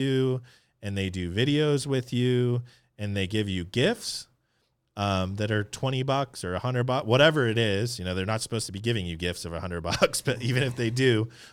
and they do videos with you and they give you gifts um, that are twenty bucks or a hundred bucks, whatever it is. You know they're not supposed to be giving you gifts of hundred bucks, but even if they do,